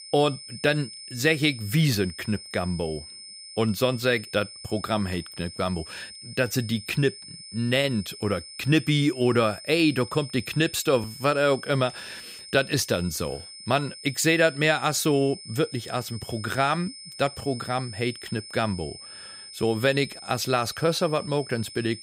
Und dann sehe ich, wie Gambo. Und sonst ich, dat das Programm heißt Knip Gambo. Dass sie die Knipp nennt. Oder Knippi. Oder ey, da kommt die Knips. Oder was auch immer. Das ist dann so. man ich sehe das mehr als so wirklich als ein Programm. Das Programm heißt Knip Gambo. So, wenn ich als Lars wat mag, dann bin